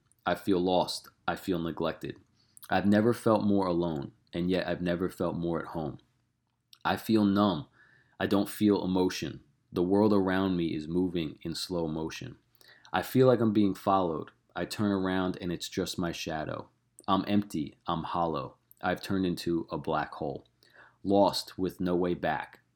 I feel lost. I feel neglected. I've never felt more alone, and yet I've never felt more at home. I feel numb. I don't feel emotion. The world around me is moving in slow motion. I feel like I'm being followed. I turn around and it's just my shadow. I'm empty. I'm hollow. I've turned into a black hole. Lost with no way back.